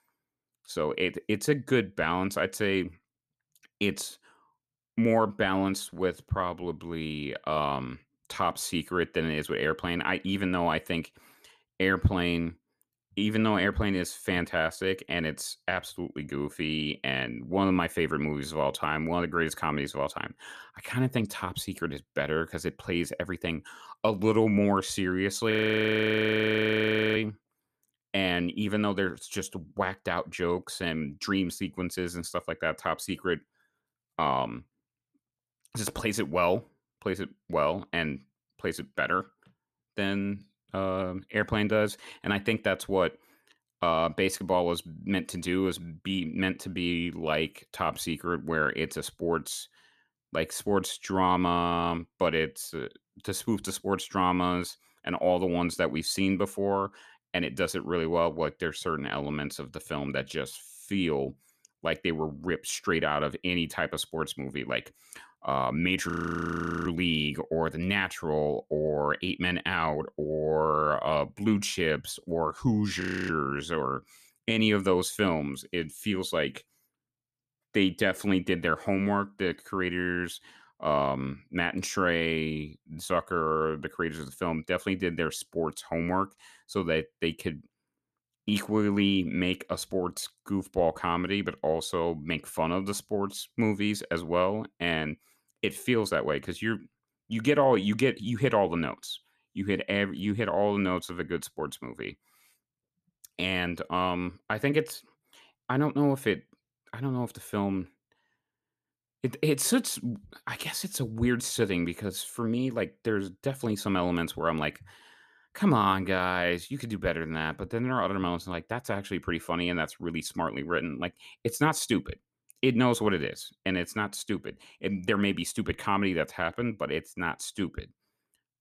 So it it's a good balance. I'd say it's more balanced with probably um top secret than it is with airplane. I even though I think airplane even though airplane is fantastic and it's absolutely goofy and one of my favorite movies of all time one of the greatest comedies of all time I kind of think top secret is better because it plays everything a little more seriously and even though there's just whacked out jokes and dream sequences and stuff like that top secret um just plays it well plays it well and plays it better than uh, airplane does and I think that's what uh, basketball was meant to do is be meant to be like top secret, where it's a sports like sports drama, but it's uh, to spoof the sports dramas and all the ones that we've seen before, and it does it really well. Like there's certain elements of the film that just feel like they were ripped straight out of any type of sports movie, like uh Major League or The Natural or Eight Men Out or uh Blue Chips or Hoosiers or any of those films it feels like they definitely did their homework the creators um matt and trey zucker the creators of the film definitely did their sports homework so that they could equally make a sports goofball comedy but also make fun of the sports movies as well and it feels that way because you're you get all you get you hit all the notes you hit every you hit all the notes of a good sports movie and um, I think it's. I don't know if it. I don't know if the film. It it sits, I guess it's a weird sitting because for me, like, there's definitely some elements where I'm like, "Come on, guys, you could do better than that." But then there are other moments where I'm like that's actually pretty funny and that's really smartly written. Like, it's not stupid. It knows what it is, and it's not stupid. And there may be stupid comedy that's happened, but it's not stupid.